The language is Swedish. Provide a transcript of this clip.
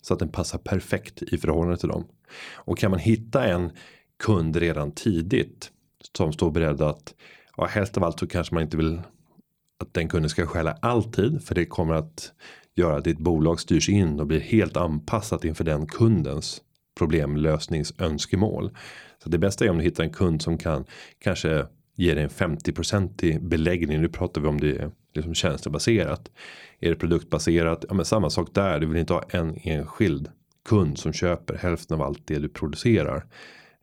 Så att den passar perfekt i förhållande till dem. Och kan man hitta en kund redan tidigt. Som står beredd att ja, helst av allt så kanske man inte vill att den kunden ska stjäla alltid. För det kommer att göra att ditt bolag styrs in och blir helt anpassat inför den kundens problemlösningsönskemål. Så det bästa är om du hittar en kund som kan kanske ge dig en 50 i beläggning. Nu pratar vi om det är liksom tjänstebaserat. Är det produktbaserat? Ja men samma sak där. Du vill inte ha en enskild kund som köper hälften av allt det du producerar.